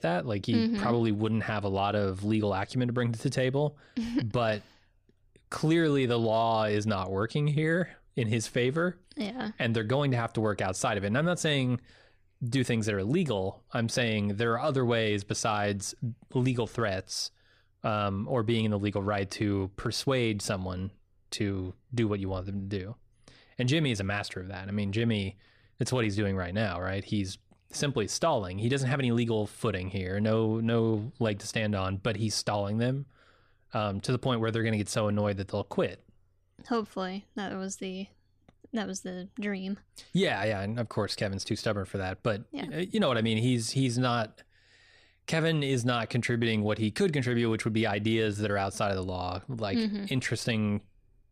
that. Like, he mm-hmm. probably wouldn't have a lot of legal acumen to bring to the table, but clearly the law is not working here in his favor. Yeah. And they're going to have to work outside of it. And I'm not saying do things that are legal. I'm saying there are other ways besides legal threats um, or being in the legal right to persuade someone to do what you want them to do. And Jimmy is a master of that. I mean, Jimmy. It's what he's doing right now, right? He's simply stalling. He doesn't have any legal footing here, no, no leg to stand on. But he's stalling them um, to the point where they're going to get so annoyed that they'll quit. Hopefully, that was the that was the dream. Yeah, yeah, and of course, Kevin's too stubborn for that. But yeah. y- you know what I mean. He's he's not. Kevin is not contributing what he could contribute, which would be ideas that are outside of the law, like mm-hmm. interesting